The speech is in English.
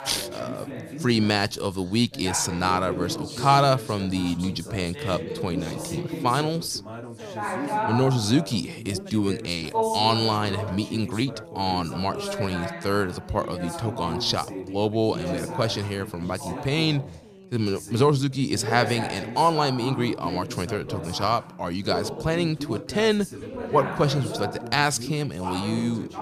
free match of the week is Sonata versus Okada from the New Japan Cup 2019 finals. Minoru Suzuki is doing a online meet and greet on March 23rd as a part of the Token Shop Global. And we had a question here from Viking Pain. Suzuki is having an online meet and greet on March 23rd at Token Shop. Are you guys planning to attend? What questions would you like to ask him? And will you